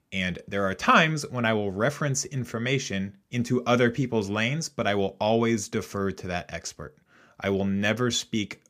And there are times when I will reference information into other people's lanes, but I will always defer to that expert. I will never speak